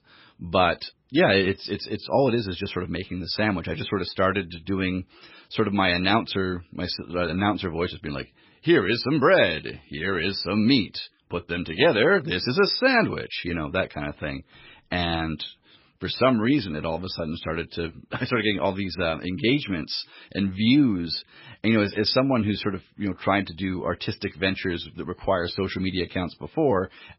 But yeah, it's it's it's all it is is just sort of making the sandwich. I just sort of started doing sort of my announcer my uh, announcer voice, has being like. Here is some bread. Here is some meat. Put them together. This is a sandwich. You know that kind of thing. And for some reason, it all of a sudden started to. I started getting all these uh, engagements and views. And, You know, as, as someone who's sort of you know trying to do artistic ventures that require social media accounts before,